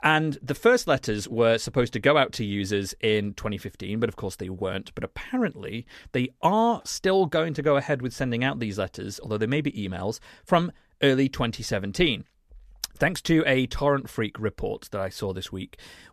And the first letters were supposed to go out to users in 2015, but of course they weren't. But apparently, they are still going to go ahead with sending out these letters, although they may be emails, from early 2017. Thanks to a torrent freak report that I saw this week,